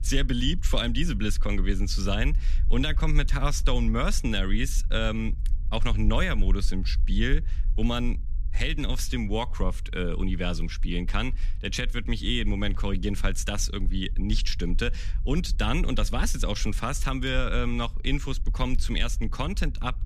sehr beliebt, vor allem diese BlizzCon gewesen zu sein. Und dann kommt mit Hearthstone Mercenaries ähm, auch noch ein neuer Modus im Spiel, wo man. Helden aus dem Warcraft äh, Universum spielen kann. Der Chat wird mich eh im Moment korrigieren, falls das irgendwie nicht stimmte und dann und das war es jetzt auch schon fast, haben wir ähm, noch Infos bekommen zum ersten Content